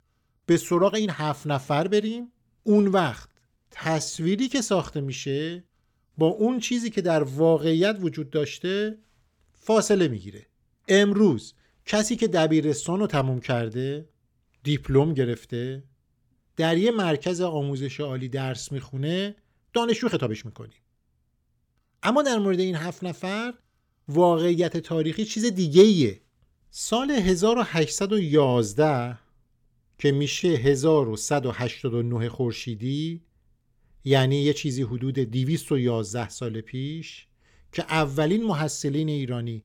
به سراغ این هفت نفر بریم اون وقت تصویری که ساخته میشه با اون چیزی که در واقعیت وجود داشته فاصله میگیره امروز کسی که دبیرستان رو تموم کرده دیپلم گرفته در یه مرکز آموزش عالی درس میخونه دانشجو خطابش میکنیم اما در مورد این هفت نفر واقعیت تاریخی چیز دیگه‌ایه سال 1811 که میشه 1189 خورشیدی یعنی یه چیزی حدود 211 سال پیش که اولین محصلین ایرانی